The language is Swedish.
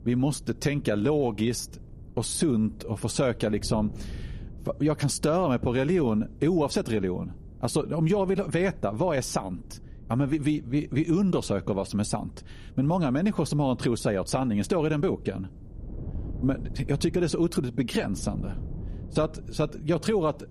Vi måste tänka logiskt och sunt och försöka liksom... Jag kan störa mig på religion oavsett religion. Alltså, om jag vill veta vad är sant, ja, men vi, vi, vi undersöker vad som är sant. Men många människor som har en tro säger att sanningen står i den boken. Men jag tycker det är så otroligt begränsande. Så, att, så att jag tror att,